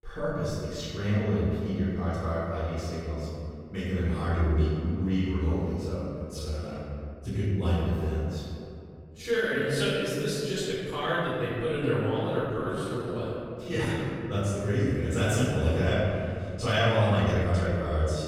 purposely scramble and impede your cards' RFID signals, making them hard to re- read remotely. So it's uh, it's a good line of defense. Sure. And so, is this just a card that they put in their wallet or purse or what? Yeah, that's the crazy thing. It's that simple. Like I have. So, I have all my debit cards, credit cards